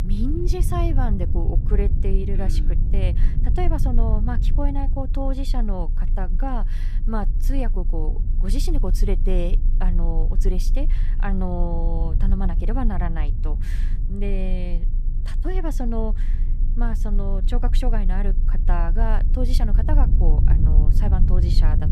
民事裁判でこう遅れているらしくて例えばそのまあ聞こえないこう当事者の方がまあ通訳をこうご自身でこう連れてあのお連れしてあの頼まなければならないと。で例えばそのまあ、その聴覚障害のある方が当事者の方がこうあの裁判当事者だ